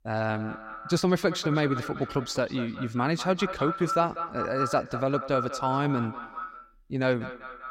Um, just on reflection of maybe the football clubs that you, you've you managed, how do you cope with that? Uh, has that developed over time? And, you know,